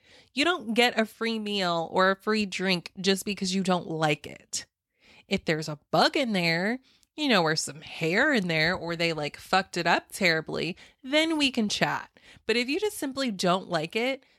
You don't get a free meal or a free drink just because you don't like it. If there's a bug in there, you know, or some hair in there or they like fucked it up terribly, then we can chat. But if you just simply don't like it,